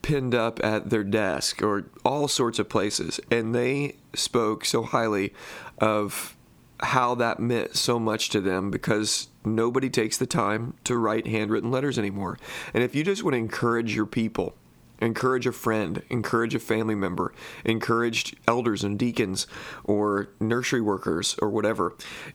pinned up at their desk, or all sorts of places. And they spoke so highly of how that meant so much to them because. Nobody takes the time to write handwritten letters anymore. And if you just want to encourage your people, encourage a friend, encourage a family member, encourage elders and deacons or nursery workers or whatever,